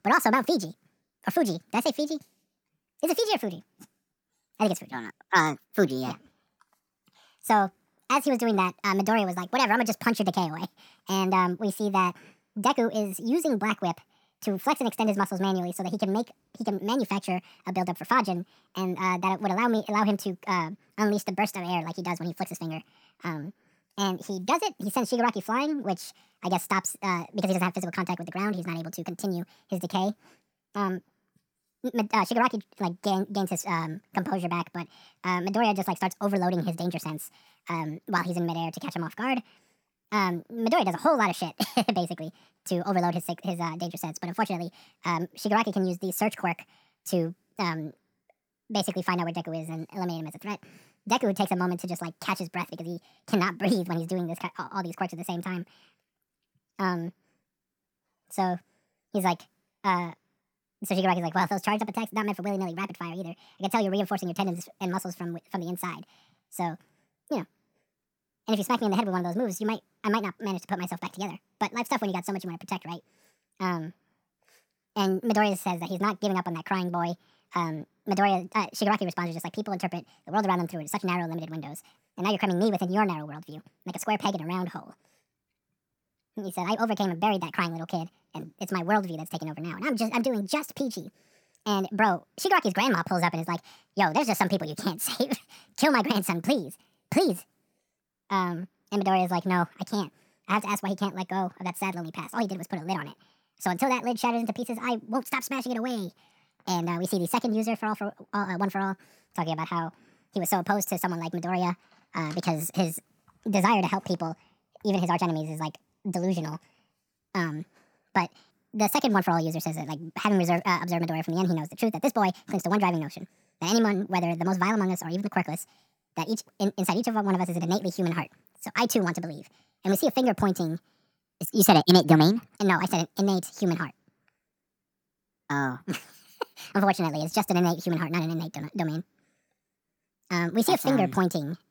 but also Mount Fiji, or Fuji? Did I say Fiji? Is it Fiji or Fuji? I think it's Fuji. I don't know. Fuji, yeah. yeah. So, as he was doing that, uh, Midoriya was like, "Whatever, I'm gonna just punch your decay away." And um, we see that Deku is using Black Whip to flex and extend his muscles manually, so that he can make he can manufacture a buildup for Fajin. And uh, that it would allow me allow him to uh, unleash the burst of air like he does when he flicks his finger, um, and he does it. He sends Shigaraki flying, which I guess stops uh, because he doesn't have physical contact with the ground. He's not able to continue his decay. Um, uh, Shigaraki like gain, gains his um, composure back, but uh, Midoriya just like starts overloading his danger sense. Um, while he's in midair to catch him off guard. Um, Midori does a whole lot of shit basically to overload his six, his uh, danger sets, but unfortunately, um, Shigaraki can use the search quirk to um, basically find out where Deku is and eliminate him as a threat. Deku takes a moment to just like catch his breath because he cannot breathe when he's doing this all these quirks at the same time. Um. So, he's like, uh, So is like, well, those charged up attacks not meant for willy nilly rapid fire either. I can tell you're reinforcing your tendons and muscles from from the inside. So, you know. And if you smack me in the head with one of those moves, you might, I might not manage to put myself back together. But life's tough when you got so much you want to protect, right? Um. And Midoriya says that he's not giving up on that crying boy. Um, Midoriya uh, Shigaraki responds, "Is just like people interpret the world around them through such narrow, limited windows. And now you're cramming me within your narrow worldview, like a square peg in a round hole." And he said, "I overcame and buried that crying little kid, and it's my worldview that's taking over now. And I'm just—I'm doing just Peachy, and bro." shigaraki's grandma pulls up and is like yo there's just some people you can't save kill my grandson please please um and midori is like no i can't i have to ask why he can't let go of that sad lonely past all he did was put a lid on it so until that lid shatters into pieces i won't stop smashing it away and uh, we see the second user for all for all uh, one for all talking about how he was so opposed to someone like Midoriya uh, because his desire to help people, even his arch enemies, is like delusional. Um, But the second one for all user says that, like, having reserved, uh, observed Midoriya from the end, he knows the truth that this boy clings to one driving notion that anyone, whether the most vile among us or even the quirkless, that each, in, inside each of one of us is an innately human heart. So I too want to believe. And we see a finger pointing you said an innate domain? And no, I said an innate human heart. Oh. Unfortunately, it's just an innate human heart, not an innate donut domain. Um we see That's a finger um, pointing